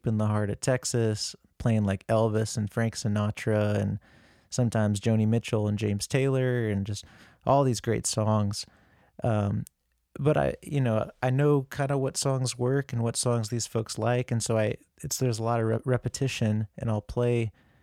in the Heart of Texas, playing like Elvis and Frank Sinatra and sometimes Joni Mitchell and James Taylor and just all these great songs. Um but i you know i know kind of what songs work and what songs these folks like and so i it's there's a lot of re- repetition and i'll play